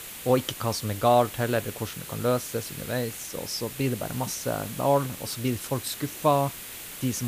og ikke hva som er galt heller, eller hvordan det kan løses underveis. Og så blir det bare masse behold, og så blir det folk skuffa, de